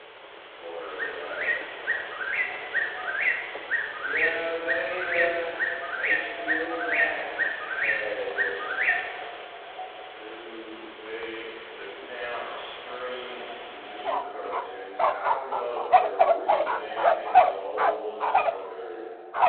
blurted out. Yeah, they, uh, HBO Max has, who they, that now streams the new cartoons. I don't know if they're revamping the old ones or they're